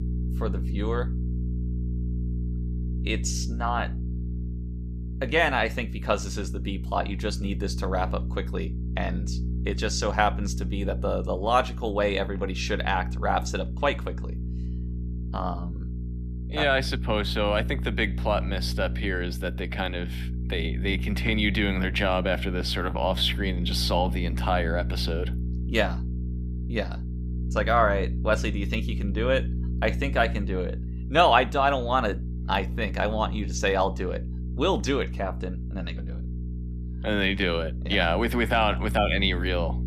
for the viewer it's not again i think because this is the B plot you just need this to wrap up quickly and it just so happens to be that the the logical way everybody should act wraps it up quite quickly. Um, yeah, uh, I suppose so. I think the big plot missed up here is that they kind of they, they continue doing their job after this sort of off screen and just solve the entire episode. Yeah. Yeah. It's like, all right, Wesley, do you think you can do it? I think I can do it. No, I, I don't want to. I think I want you to say I'll do it. We'll do it, Captain. And then they can do it. And they do it. Yeah, yeah with, without, without any real